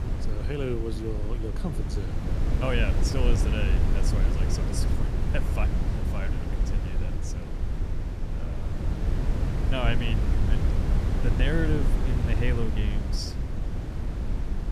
so halo was your, your comfort zone oh yeah still is today that's why i was like so disappointed that fire didn't continue that so uh but no i mean i the narrative in the halo games